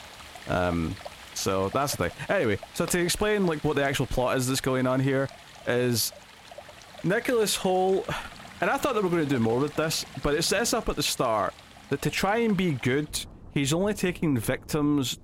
Um, so that's the thing. Anyway, so to explain like what the actual plot is that's going on here is Nicholas Hall, and I thought they we were going to do more with this, but it sets up at the start that to try and be good, he's only taking victims